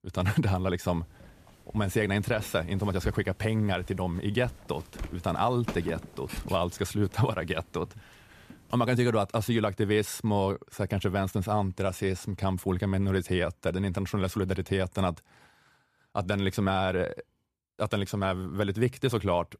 utan det handlar liksom om ens egna intresse. Inte om att jag ska skicka pengar till dem i gettot, utan allt är gettot och allt ska sluta vara gettot. Och man kan tycka då att asylaktivism och så här kanske vänsterns antirasism kamp få olika minoriteter. Den internationella solidariteten, att, att den liksom är att den liksom är väldigt viktig såklart,